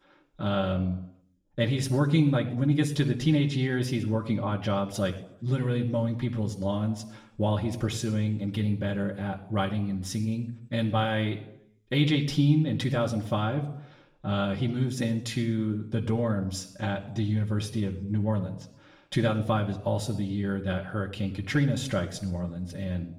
um, and he's working like when he gets to the teenage years he's working odd jobs like literally mowing people's lawns while he's pursuing and getting better at writing and singing and by age 18 in 2005 uh, he moves into the dorms at the university of new orleans 2005 is also the year that hurricane katrina strikes new orleans and